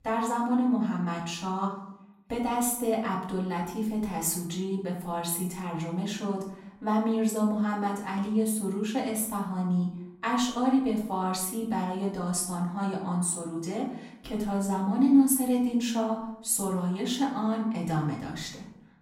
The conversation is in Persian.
در زمان محمد شاه به دست عبداللطیف تسوجی به فارسی ترجمه شد و میرزا محمد علی سروش اسفهانی اشعاری به فارسی برای داستانهای آن سروده که تا زمان ناصر شاه سرایش آن ادامه داشته.